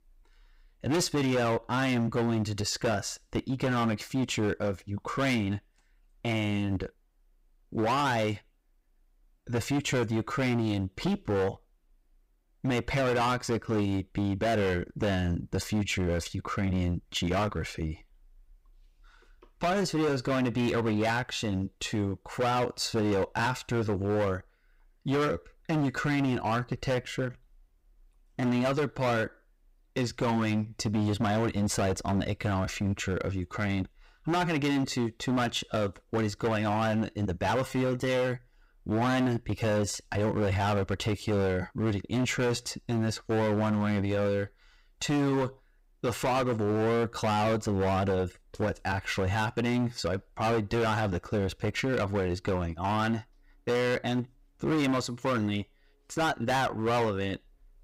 In this video, I am going to discuss the economic future of Ukraine and why the future of the Ukrainian people may paradoxically be better than the future of Ukrainian geography. Part of this video is going to be a reaction to Kraut's video after the war, Europe and Ukrainian architecture. And the other part is going to be just my own insights on the economic future of Ukraine. I'm not going to get into too much of what is going on in the battlefield there. One, because I don't really have a particular rooted interest in this war, one way or the other. Two, the fog of war clouds a lot of what's actually happening. So, I probably do not have the clearest picture of what is going on there. And, three, most importantly, it's not that relevant